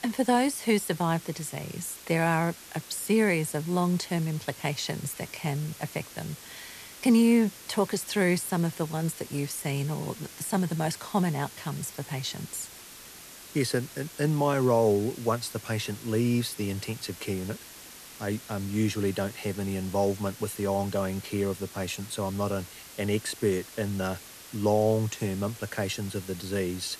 And for those who survive the disease, there are a series of long-term implications that can affect them. Can you talk us through some of the ones that you've seen, or some of the most common outcomes for patients? Yes, and in, in, in my role, once the patient leaves the intensive care unit. I um, usually don't have any involvement with the ongoing care of the patient, so I'm not an, an expert in the long term implications of the disease.